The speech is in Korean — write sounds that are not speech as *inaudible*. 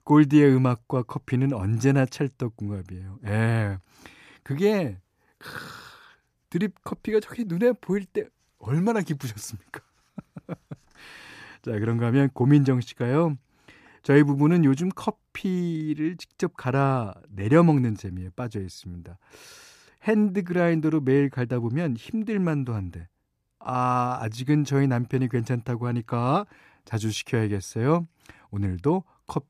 골디의 음악과 커피는 언제나 찰떡궁합이에요. 에, 그게 드립 커피가 저기 눈에 보일 때 얼마나 기쁘셨습니까? *laughs* 자, 그런가면 하 고민정 씨가요. 저희 부부는 요즘 커피를 직접 갈아 내려 먹는 재미에 빠져 있습니다. 핸드 그라인더로 매일 갈다 보면 힘들만도 한데. 아, 아직은 저희 남편이 괜찮다고 하니까 자주 시켜야겠어요. 오늘도